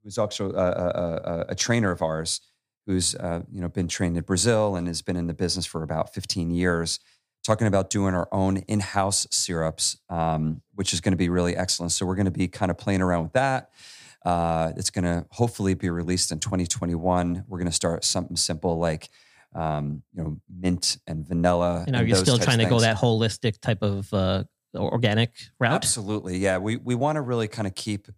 Who's also a, a, a trainer of ours, who's uh, you know been trained in Brazil and has been in the business for about fifteen years, talking about doing our own in-house syrups, um, which is going to be really excellent. So we're going to be kind of playing around with that. Uh, it's going to hopefully be released in twenty twenty-one. We're going to start something simple like um, you know mint and vanilla. And are and you those still trying to things. go that holistic type of uh, organic route? Absolutely. Yeah, we we want to really kind of keep